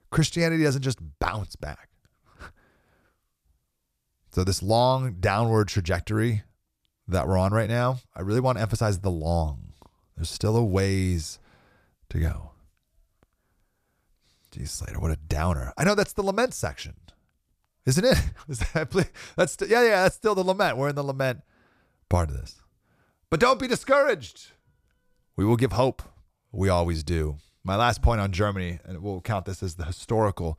Christianity doesn't just bounce back. so, this long downward trajectory that we're on right now, I really want to emphasize the long. There's still a ways to go. Jeez, Slater, what a downer. I know that's the lament section, isn't it? Is that, please, that's, yeah, yeah, that's still the lament. We're in the lament part of this. But don't be discouraged. We will give hope. We always do. My last point on Germany, and we'll count this as the historical,